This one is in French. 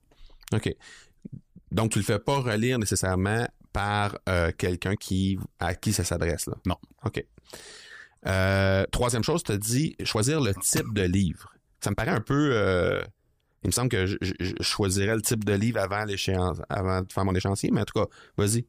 Ok. Donc tu le fais pas relire nécessairement par euh, quelqu'un qui à qui ça s'adresse là. Non. Ok. Euh, troisième chose, tu te dis, choisir le type de livre. Ça me paraît un peu... Euh, il me semble que je, je choisirais le type de livre avant l'échéance, avant de faire mon échéancier, mais en tout cas, vas-y.